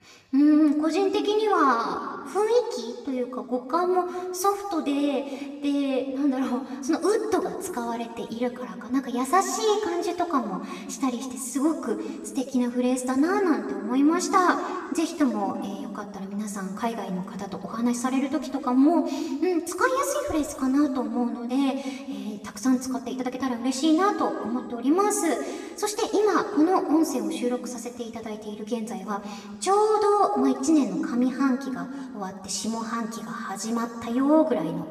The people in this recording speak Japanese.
うん個人的には雰囲気というか語感もソフトで、で、なんだろう、そのウッドが使われているからか、なんか優しい感じとかもしたりして、すごく素敵なフレーズだなぁなんて思いました。ぜひとも、えー、よかったら皆さん海外の方とお話しされる時とかも、うん、使いやすいフレーズかなと思うので、えー、たくさん使っていただけたら嬉しいなと思っております。そして今、この音声を収録させていただいている現在は、ちょうど、ま、一年の上半期が、終わって下半期が始まったよーぐらいの